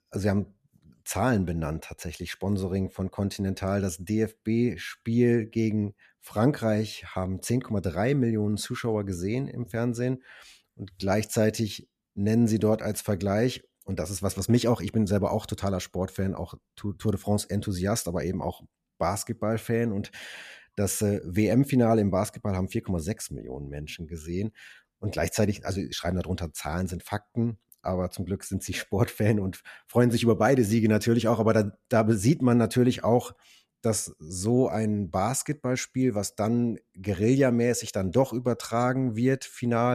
Sie haben Zahlen benannt tatsächlich, Sponsoring von Continental, das DFB-Spiel gegen Frankreich haben 10,3 Millionen Zuschauer gesehen im Fernsehen. Und gleichzeitig nennen sie dort als Vergleich, und das ist was, was mich auch, ich bin selber auch totaler Sportfan, auch Tour de France-Enthusiast, aber eben auch Basketball-Fan. Und das äh, WM-Finale im Basketball haben 4,6 Millionen Menschen gesehen. Und gleichzeitig, also schreiben darunter, Zahlen sind Fakten, aber zum Glück sind sie Sportfan und freuen sich über beide Siege natürlich auch. Aber da, da sieht man natürlich auch, dass so ein Basketballspiel, was dann guerilla dann doch übertragen wird,